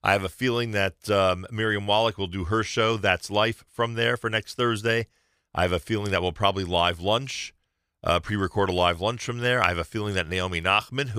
I have a feeling that um, Miriam Wallach will do her show. That's life from there for next Thursday. I have a feeling that we'll probably live lunch, uh, pre-record a live lunch from there. I have a feeling that Naomi Nachman,